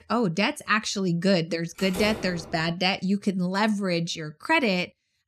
oh, debt's actually good. There's good debt. There's bad debt. You can leverage your credit